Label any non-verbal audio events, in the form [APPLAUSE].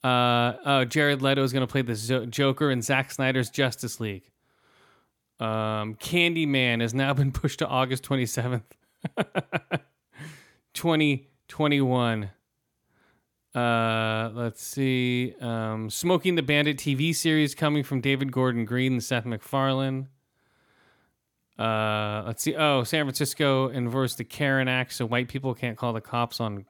Uh, uh jared leto is going to play the joker in Zack snyder's justice league um, candy man has now been pushed to august 27th [LAUGHS] 2021 uh, let's see. Um, smoking the bandit TV series coming from David Gordon Green and Seth MacFarlane. Uh, let's see. Oh, San Francisco verse the Karen Act so white people can't call the cops on